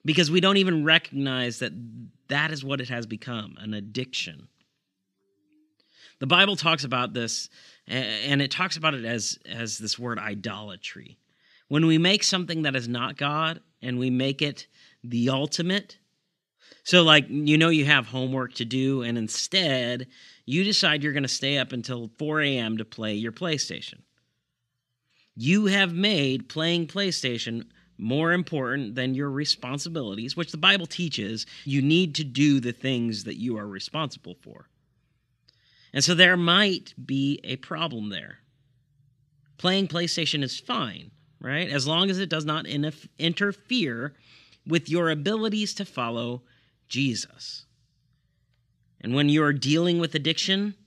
because we don't even recognize that that is what it has become an addiction the bible talks about this and it talks about it as as this word idolatry when we make something that is not god and we make it the ultimate so, like, you know, you have homework to do, and instead you decide you're going to stay up until 4 a.m. to play your PlayStation. You have made playing PlayStation more important than your responsibilities, which the Bible teaches you need to do the things that you are responsible for. And so, there might be a problem there. Playing PlayStation is fine, right? As long as it does not interfere with your abilities to follow. Jesus. And when you are dealing with addiction,